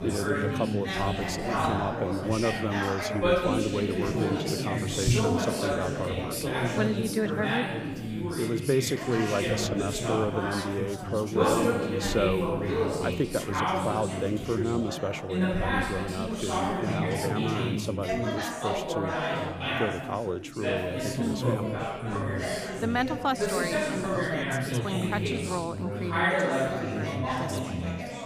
you know, there's a couple of topics that would come up, and one of them was he would find a way to work into the conversation something about Harvard. What did he do at Harvard? It was basically like a semester of an MBA program. So I think that was a proud thing for him, especially having grown up in, in Alabama and somebody that was the first to go to college, really, I think, mm. in his family. The Mental Floss story and the Obits explain Crutch's role in creating the Trapper Keeper this way.